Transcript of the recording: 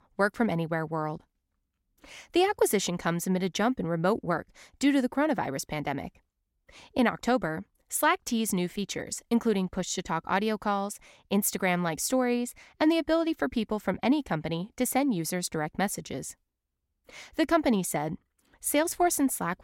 work from anywhere world the acquisition comes amid a jump in remote work due to the coronavirus pandemic in october slack teased new features including push-to-talk audio calls instagram-like stories and the ability for people from any company to send users direct messages the company said salesforce and slack